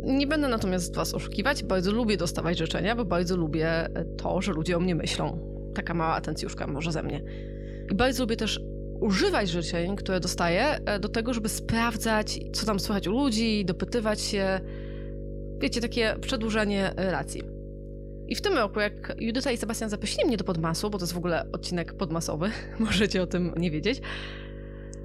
Nie będę natomiast Was oszukiwać. Bardzo lubię dostawać życzenia, bo bardzo lubię to, że ludzie o mnie myślą. Taka mała atencjuszka może ze mnie. I bardzo lubię też używać życzeń, które dostaję, do tego, żeby sprawdzać, co tam słychać u ludzi, dopytywać się, wiecie, takie przedłużenie relacji. I w tym roku, jak Judyta i Sebastian zaprosili mnie do Podmasu, bo to jest w ogóle odcinek podmasowy, możecie o tym nie wiedzieć,